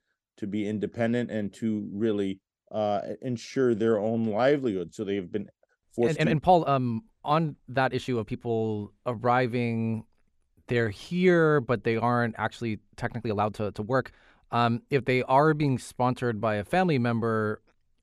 to be independent and to really uh ensure their own livelihood so they've been and, to... and and Paul um on that issue of people arriving they're here but they aren't actually technically allowed to, to work um if they are being sponsored by a family member